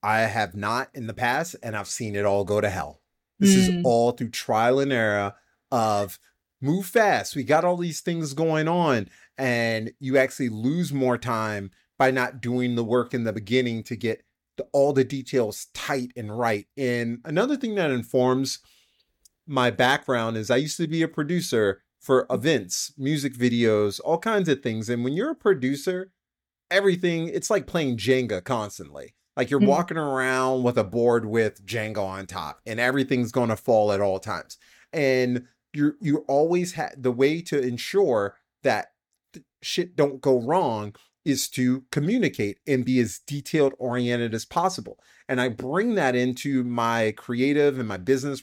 I have not in the past and I've seen it all go to hell. This mm. is all through trial and error of move fast. We got all these things going on, and you actually lose more time by not doing the work in the beginning to get the, all the details tight and right. And another thing that informs my background is i used to be a producer for events music videos all kinds of things and when you're a producer everything it's like playing jenga constantly like you're mm-hmm. walking around with a board with jenga on top and everything's going to fall at all times and you you always had the way to ensure that th- shit don't go wrong is to communicate and be as detailed oriented as possible. And I bring that into my creative and my business